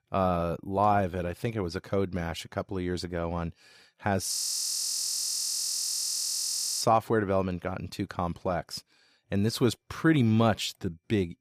uh, live at I think it was a Code Mash a couple of years ago on has software development gotten too complex? And this was pretty much the big